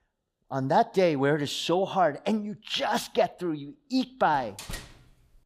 on that day where it is so hard and you just get through, you eat by,